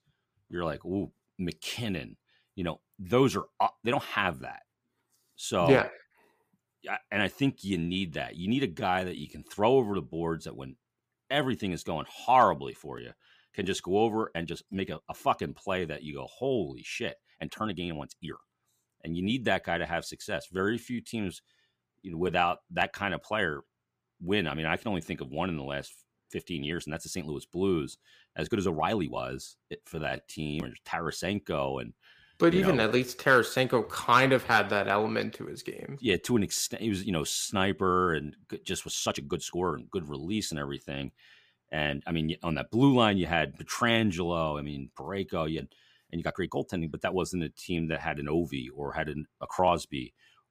you're like oh mckinnon you know those are uh, they don't have that so yeah and i think you need that you need a guy that you can throw over the boards that when everything is going horribly for you can just go over and just make a, a fucking play that you go holy shit and turn a game one's ear and you need that guy to have success. Very few teams, you know, without that kind of player, win. I mean, I can only think of one in the last fifteen years, and that's the St. Louis Blues. As good as O'Reilly was for that team, or Tarasenko, and but even know, at least Tarasenko kind of had that element to his game. Yeah, to an extent, he was you know sniper and just was such a good scorer and good release and everything. And I mean, on that blue line, you had Petrangelo. I mean, Pareko, you had. And you got great goaltending, but that wasn't a team that had an Ovi or had an, a Crosby